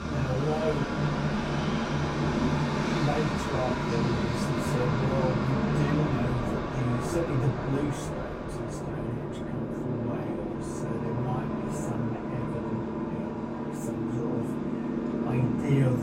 now although later archaeologists have said well we do know that the certainly the blue stones in stonehenge come from wales so there might be some evidence or some sort of idea of